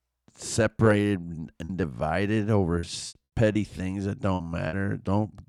separated and divided over. Petty things that don't matter. Don't